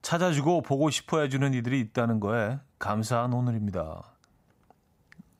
찾아주고 보고 싶어 해주는 이들이 있다는 거에 감사한 오늘입니다.